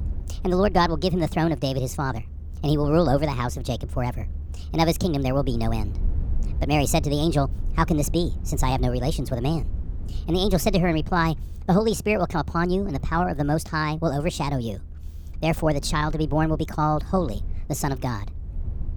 And the Lord God will give him the throne of David his father, and he will rule over the house of Jacob forever, and of his kingdom there will be no end. But Mary said to the angel, How can this be, since I have no relations with a man? And the angel said to her in reply, The Holy Spirit will come upon you, and the power of the Most High will overshadow you. Therefore, the child to be born will be called Holy the son of god